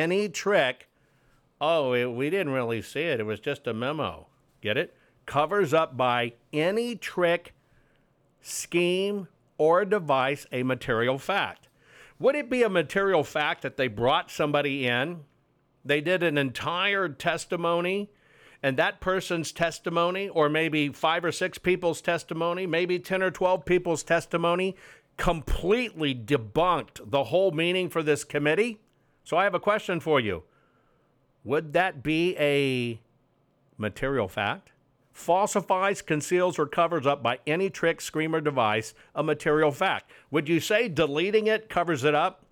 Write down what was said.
trick. Oh, we didn't really see it. It was just a memo. Get it? Covers up by any trick, scheme, or device a material fact. Would it be a material fact that they brought somebody in, they did an entire testimony, and that person's testimony, or maybe five or six people's testimony, maybe 10 or 12 people's testimony, completely debunked the whole meaning for this committee? So I have a question for you. Would that be a material fact? Falsifies, conceals, or covers up by any trick, scream, or device a material fact. Would you say deleting it covers it up?